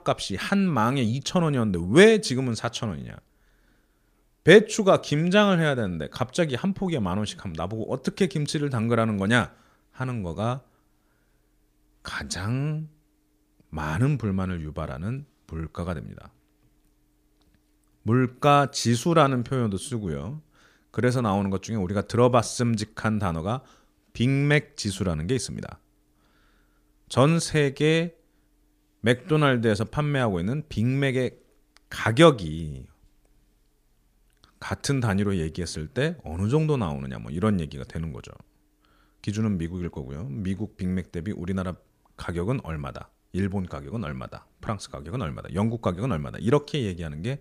한 망에 2천원이었는데왜 지금은 4천원이냐 배추가 김장을 해야 되는데 갑자기 한 포기에 만원씩 하면 나보고 어떻게 김치를 담그라는 거냐? 하는 거가 가장 많은 불만을 유발하는 물가가 됩니다. 물가 지수라는 표현도 쓰고요. 그래서 나오는 것 중에 우리가 들어봤음직한 단어가 빅맥 지수라는 게 있습니다. 전 세계 맥도날드에서 판매하고 있는 빅맥의 가격이 같은 단위로 얘기했을 때 어느 정도 나오느냐 뭐 이런 얘기가 되는 거죠. 기준은 미국일 거고요. 미국 빅맥 대비 우리나라 가격은 얼마다. 일본 가격은 얼마다. 프랑스 가격은 얼마다. 영국 가격은 얼마다. 이렇게 얘기하는 게